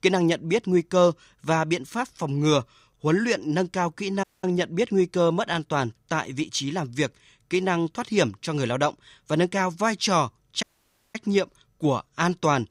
kỹ năng nhận biết nguy cơ và biện pháp phòng ngừa huấn luyện nâng cao kỹ năng nhận biết nguy cơ mất an toàn tại vị trí làm việc kỹ năng thoát hiểm cho người lao động và nâng cao vai trò trách nhiệm của an toàn